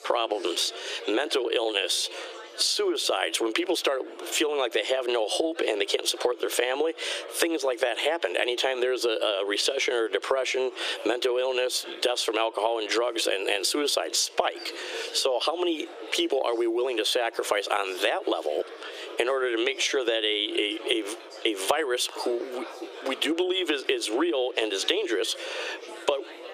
problems, mental illness suicides when people start feeling like they have no hope and they can't support their family things like that happen anytime there's a, a recession or a depression mental illness deaths from alcohol and drugs and and suicide spike so how many people are we willing to sacrifice on that level in order to make sure that a a, a, a virus who we, we do believe is is real and is dangerous but